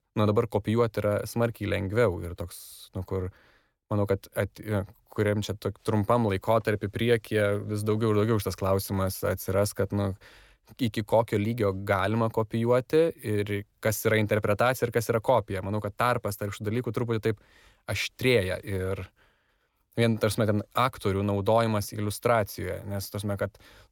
nu, dabar kopijuoti yra smarkiai lengviau ir toks, man nu, manau, kad at, ja, kuriam čia tokio trumpam laikotarpiu priekį vis daugiau už daugiau už tas klausimas atsiras, kad, man nu, iki kokio lygio galima kopijuoti ir kas yra interpretacija ir kas yra kopija. Manau, kad tarpas tarp šių dalykų truputį taip aštrėja ir vien tarsime ten aktorių naudojimas iliustracijoje, nes tarsime, kad